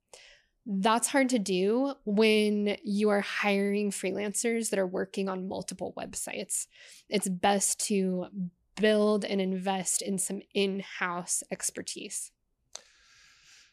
That's hard to do when you are hiring freelancers that are working on multiple websites. It's best to build and invest in some in house expertise.